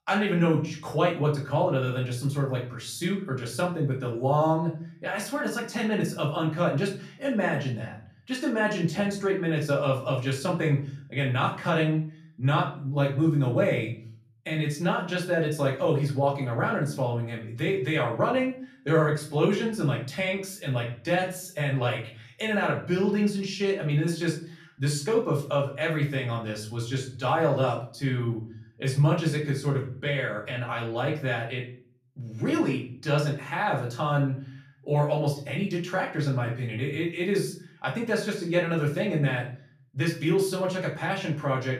i don't even know quite what to call it other than just some sort of like pursuit or just something but the long i swear it's like 10 minutes of uncut and just imagine that just imagine 10 straight minutes of, of of just something again not cutting not like moving away and it's not just that it's like oh he's walking around and it's following him they they are running there are explosions and like tanks and like deaths and like in and out of buildings and shit i mean it's just the scope of of everything on this was just dialed up to as much as it could sort of bear and i like that it really doesn't have a ton or almost any detractors, in my opinion. It, it is, I think that's just yet another thing in that this feels so much like a passion